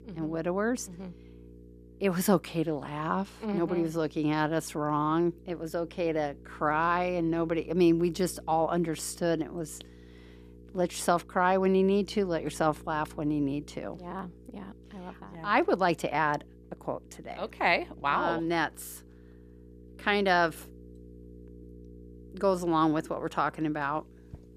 and widowers. Mm-hmm. It was okay to laugh. Mm-hmm. Nobody was looking at us wrong. It was okay to cry, and nobody—I mean, we just all understood. And it was let yourself cry when you need to, let yourself laugh when you need to. Yeah, yeah, I love that. Yeah. I would like to add a quote today. Okay, wow, that's wow. kind of goes along with what we're talking about.